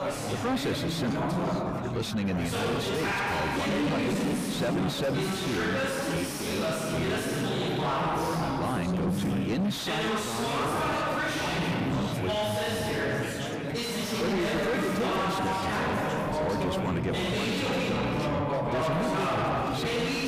The process is simple. If you're listening in the United States, call 1-800-772-8888. Or online, go to insight.org slash monthlycompanion. Whether you're prepared to take that step today or just want to give a one-time donation, there's a new book we'd like to send you.